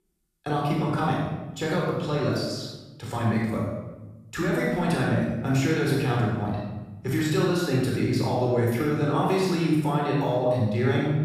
And I'll keep them coming. Check out the playlists to find Bigfoot. To every point I make, I'm sure there's a counterpoint. If you're still listening to these all the way through, then obviously you find it all endearing